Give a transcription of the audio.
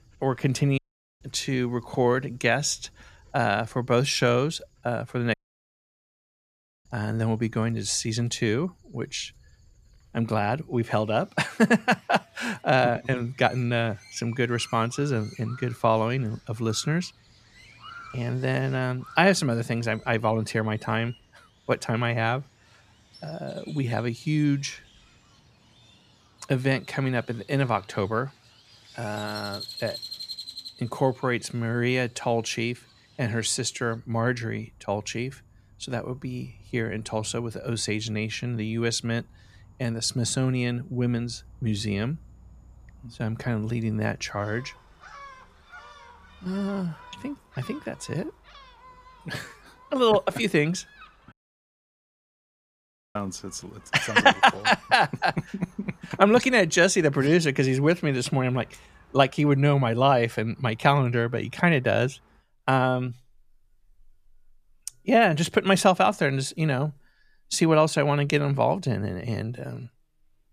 We're continuing to record guests uh, for both shows uh, for the next And then we'll be going to season two, which I'm glad we've held up uh, mm-hmm. and gotten uh, some good responses and, and good following of listeners. And then um, I have some other things I, I volunteer my time. What time I have? Uh, we have a huge event coming up at the end of October uh, that incorporates Maria Tallchief and her sister Marjorie Tallchief. So that would be here in Tulsa with the Osage Nation, the U.S. Mint, and the Smithsonian Women's Museum. So I'm kind of leading that charge. Uh, I think I think that's it. a little, a few things sounds it's it sounds really cool. i'm looking at jesse the producer because he's with me this morning i'm like like he would know my life and my calendar but he kind of does um, yeah just putting myself out there and just you know see what else i want to get involved in and and um,